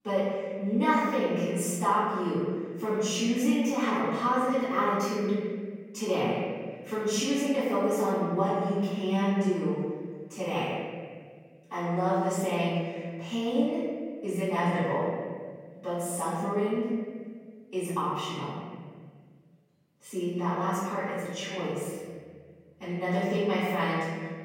But nothing can stop you from choosing to have a positive attitude today from choosing to focus on what you can do today i love the saying pain is inevitable but suffering is optional see that last part it's a choice and another thing my friend